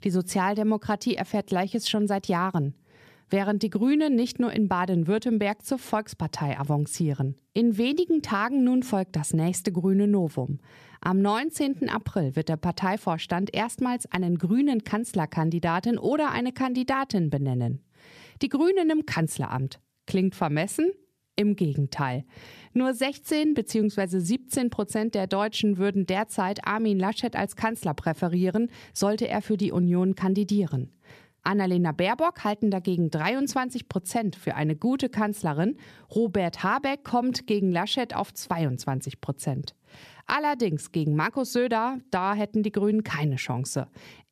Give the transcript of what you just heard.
die Sozialdemokratie erfährt gleiches schon seit Jahren. Während die Grünen nicht nur in Baden-Württemberg zur Volkspartei avancieren. In wenigen Tagen nun folgt das nächste grüne Novum. Am 19. April wird der Parteivorstand erstmals einen grünen Kanzlerkandidaten oder eine Kandidatin benennen. Die Grünen im Kanzleramt. Klingt vermessen? Im Gegenteil. Nur 16 bzw. 17 Prozent der Deutschen würden derzeit Armin Laschet als Kanzler präferieren, sollte er für die Union kandidieren. Annalena Baerbock halten dagegen 23 Prozent für eine gute Kanzlerin. Robert Habeck kommt gegen Laschet auf 22 Prozent. Allerdings gegen Markus Söder, da hätten die Grünen keine Chance.